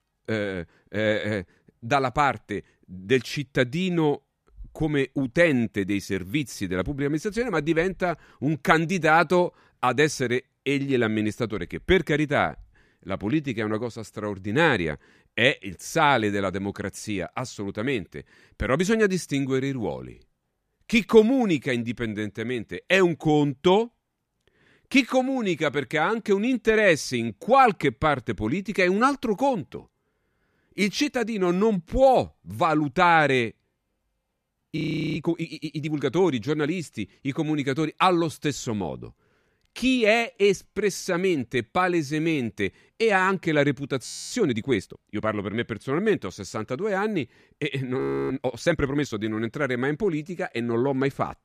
eh, eh, dalla parte del cittadino come utente dei servizi della pubblica amministrazione, ma diventa un candidato ad essere egli l'amministratore, che per carità la politica è una cosa straordinaria, è il sale della democrazia, assolutamente, però bisogna distinguere i ruoli. Chi comunica indipendentemente è un conto, chi comunica perché ha anche un interesse in qualche parte politica è un altro conto. Il cittadino non può valutare i, i, i, i divulgatori, i giornalisti, i comunicatori allo stesso modo. Chi è espressamente, palesemente... E ha anche la reputazione di questo io parlo per me personalmente ho 62 anni e non, ho sempre promesso di non entrare mai in politica e non l'ho mai